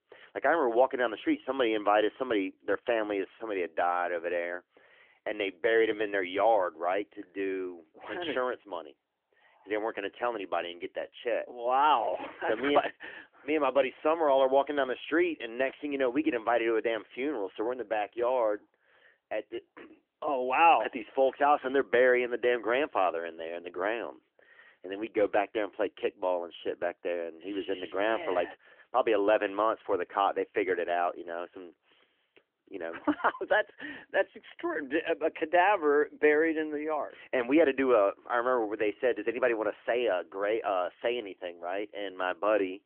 like i remember walking down the street somebody invited somebody their family is somebody had died over there and they buried him in their yard right to do insurance what? money they weren't going to tell anybody and get that check. Wow! So me, quite... and, me, and my buddy Summer all are walking down the street, and next thing you know, we get invited to a damn funeral. So we're in the backyard at the, oh wow, at these folks' house, and they're burying the damn grandfather in there in the ground. And then we go back there and play kickball and shit back there. And he was shit. in the ground for like probably eleven months before the cot. They figured it out, you know some. You know, wow, that's that's extraordinary—a cadaver buried in the yard. And we had to do a. I remember they said, "Does anybody want to say a great uh, say anything?" Right? And my buddy,